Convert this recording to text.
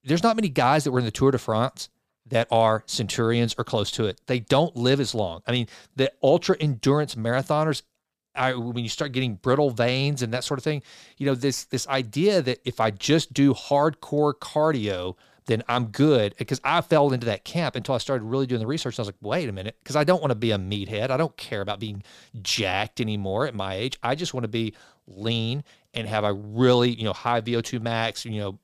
There's not many guys that were in the Tour de France that are centurions or close to it. They don't live as long. I mean, the ultra endurance marathoners. I, when you start getting brittle veins and that sort of thing, you know this this idea that if I just do hardcore cardio, then I'm good. Because I fell into that camp until I started really doing the research. I was like, wait a minute, because I don't want to be a meathead. I don't care about being jacked anymore at my age. I just want to be lean and have a really you know high vo2 max you know